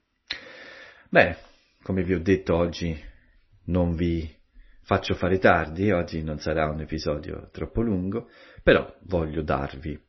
bene come vi ho detto oggi non vi Faccio fare tardi, oggi non sarà un episodio troppo lungo, però voglio darvi